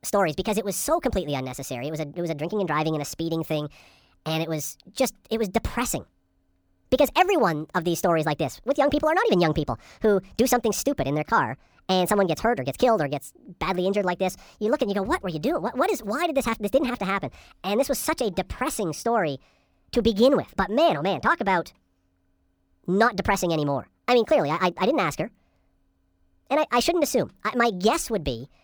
stories because it was so completely unnecessary. It was a, It was a drinking and driving and a speeding thing. and it was just it was depressing because every one of these stories like this, with young people or not even young people, who do something stupid in their car. And someone gets hurt or gets killed or gets badly injured like this, you look and you go, "What were you doing? What? What is? Why did this have? This didn't have to happen." And this was such a depressing story to begin with. But man, oh man, talk about not depressing anymore. I mean, clearly, I I, I didn't ask her, and I I shouldn't assume. I, my guess would be